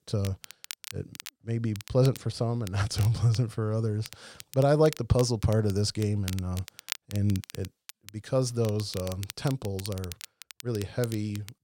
it uh, Maybe pleasant for some and not so pleasant for others, but I like the puzzle part of this game and uh, and it because those um, temples are really heavy